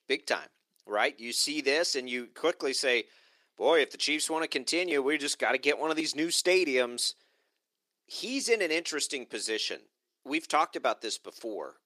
big time right you see this and you quickly say boy if the chiefs want to continue we just got to get one of these new stadiums he's in an interesting position we've talked about this before